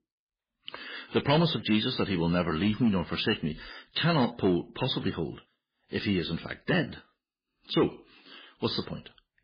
The promise of Jesus that he will never leave me nor forsake me cannot po- possibly hold if he is in fact dead. So, what's the point?